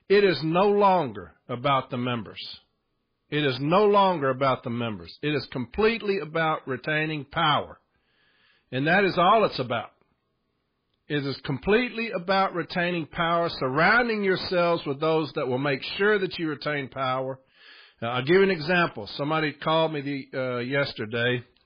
it is no longer about the members. It is no longer about the members. It is completely about retaining power. And that is all it's about. It is completely about retaining power, surrounding yourselves with those that will make sure that you retain power. Now, I'll give you an example. Somebody called me the, uh, yesterday